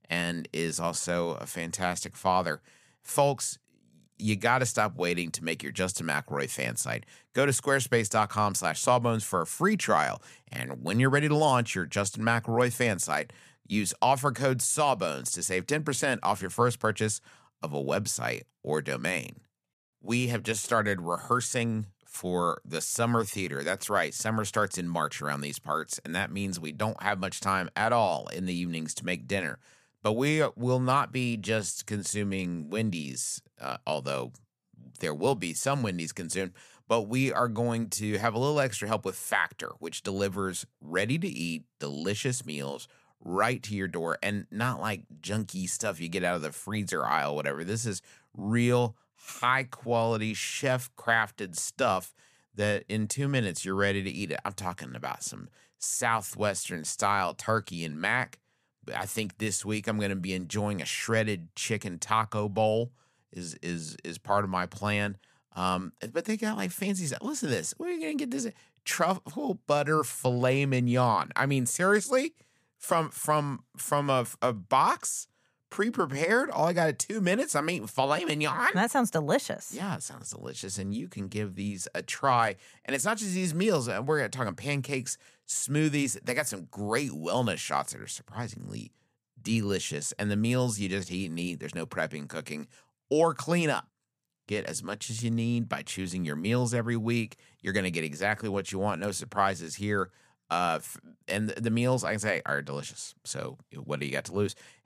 and is also a fantastic father. Folks, you got to stop waiting to make your Justin McRoy fan site. Go to squarespace.com/sawbones for a free trial. And when you're ready to launch your Justin McRoy fan site, use offer code sawbones to save 10 percent off your first purchase of a website or domain. We have just started rehearsing for the summer theater. That's right. Summer starts in March around these parts. And that means we don't have much time at all in the evenings to make dinner. But we will not be just consuming Wendy's, uh, although there will be some Wendy's consumed. But we are going to have a little extra help with Factor, which delivers ready to eat, delicious meals right to your door. And not like junky stuff you get out of the freezer aisle, whatever. This is real high quality chef crafted stuff that in two minutes you're ready to eat it. I'm talking about some southwestern style turkey and Mac. I think this week I'm gonna be enjoying a shredded chicken taco bowl is is is part of my plan. Um, but they got like fancy stuff. listen to this where are you gonna get this truffle oh, butter filet mignon. I mean seriously from from from a a box Pre-prepared, all I got are two minutes. I'm eating filet mignon. That sounds delicious. Yeah, it sounds delicious. And you can give these a try. And it's not just these meals, we're talking pancakes, smoothies. They got some great wellness shots that are surprisingly delicious. And the meals you just eat and eat, there's no prepping, cooking, or cleanup. Get as much as you need by choosing your meals every week. You're gonna get exactly what you want. No surprises here. Uh, and the meals i can say are delicious so what do you got to lose